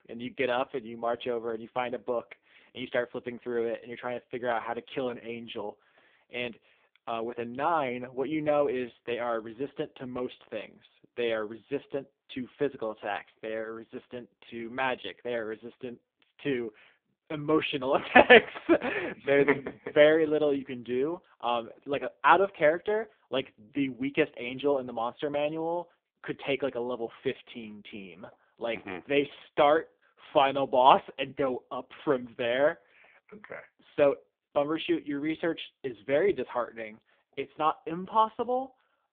and you get up and you march over and you find a book and you start flipping through it and you're trying to figure out how to kill an angel and uh, with a nine what you know is they are resistant to most things they are resistant to physical attacks they are resistant to magic they are resistant to emotional attacks. There's very little you can do. Um like out of character, like the weakest angel in the monster manual could take like a level 15 team. Like mm-hmm. they start final boss and go up from there. Okay. So Bumbershoot, your research is very disheartening. It's not impossible,